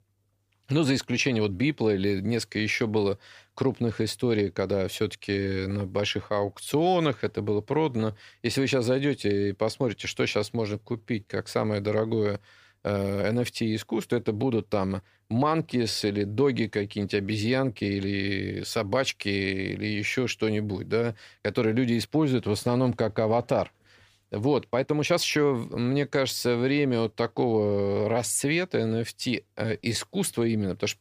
ну, за исключением вот Бипла или несколько еще было крупных историй, когда все-таки на больших аукционах это было продано. Если вы сейчас зайдете и посмотрите, что сейчас можно купить как самое дорогое NFT-искусство, это будут там манкис или доги какие-нибудь, обезьянки или собачки или еще что-нибудь, да, которые люди используют в основном как аватар. Вот, поэтому сейчас еще, мне кажется, время вот такого расцвета NFT искусства именно. Потому